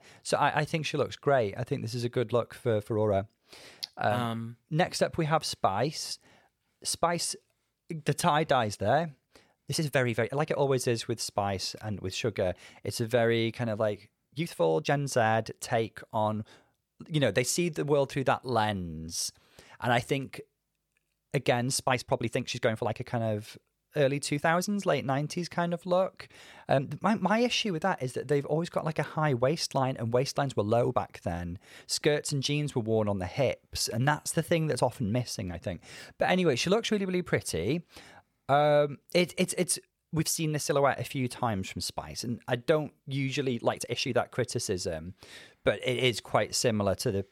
so i, I think she looks great i think this is a good look for, for aura um, um, next up we have spice spice the tie dyes there this is very, very, like it always is with Spice and with Sugar. It's a very kind of like youthful Gen Z take on, you know, they see the world through that lens. And I think, again, Spice probably thinks she's going for like a kind of early 2000s, late 90s kind of look. Um, my, my issue with that is that they've always got like a high waistline and waistlines were low back then. Skirts and jeans were worn on the hips. And that's the thing that's often missing, I think. But anyway, she looks really, really pretty. Um, it's it, it's we've seen this silhouette a few times from Spice, and I don't usually like to issue that criticism, but it is quite similar to the,